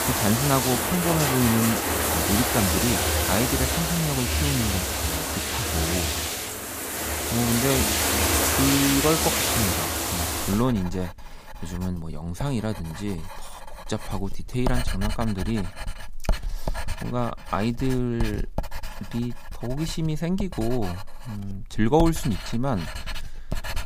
이 단순하고 평범해 보이는 이 놀잇감들이 아이들의 상상력을 키우는데 더 좋다고 뭐 근데 그럴 것 같습니다 음, 물론 이제 요즘은 뭐 영상이라든지 더 복잡하고 디테일한 장난감들이 뭔가 아이들이 더 호기심이 생기고 음 즐거울 순 있지만